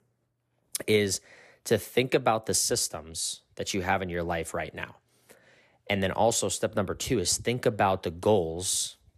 is to think about the systems that you have in your life right now And then, also, step number two is think about the goals